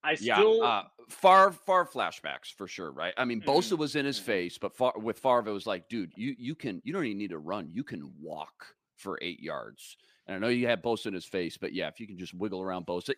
I still yeah, uh, far far flashbacks for sure, right? I mean, Bosa was in his face, but far with Favre, it was like, dude, you you can you don't even need to run, you can walk for eight yards. And I know you had Bosa in his face, but yeah, if you can just wiggle around Bosa,